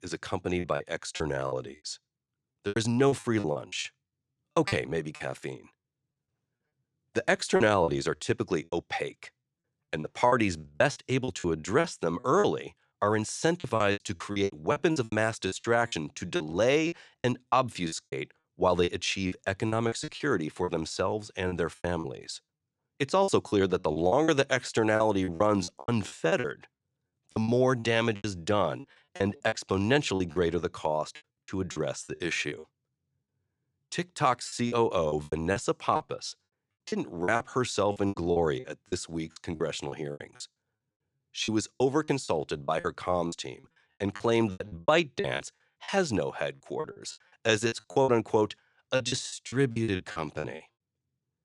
is accompanied by externalities. There is no free lunch. Okay, maybe caffeine. The externalities are typically opaque, and the parties best able to address them early are incentivized to create weapons of mass distraction to delay and obfuscate while they achieve economic security for themselves and their families. It's also clear that the longer the externality runs unfettered, the more damage is done and exponentially greater the cost to address the issue. TikTok's COO Vanessa Pappas didn't wrap herself in glory at this week's congressional hearings. She was overconsulted by her comms team and claimed that ByteDance has no headquarters as it's quote-unquote a distributed company.